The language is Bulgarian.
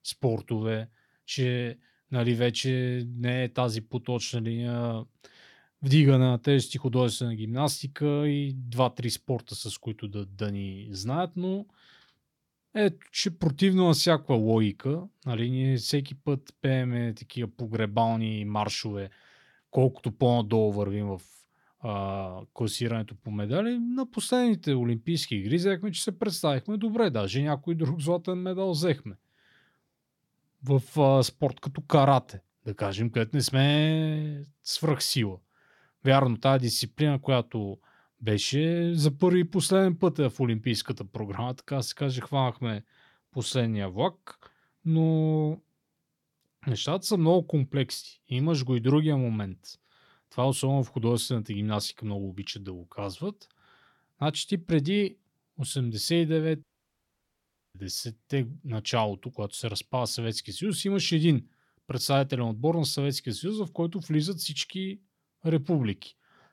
спортове, че нали вече не е тази поточна линия вдига на тези стиходойсе на гимнастика и два-три спорта с които да, да ни знаят, но ето, че противно на всяка логика, нали, ние всеки път пееме такива погребални маршове, колкото по-надолу вървим в а, класирането по медали, на последните Олимпийски игри взехме, че се представихме добре, даже някой друг златен медал взехме. В а, спорт като карате, да кажем, където не сме свръхсила. Вярно, тази дисциплина, която беше за първи и последен път в Олимпийската програма. Така се каже, хванахме последния влак, но нещата са много комплексни. И имаш го и другия момент. Това особено в художествената гимнастика много обичат да го казват. Значи ти преди преди 90-те, началото, когато се разпава Съветския съюз, имаш един представителен отбор на Съветския в който влизат всички републики.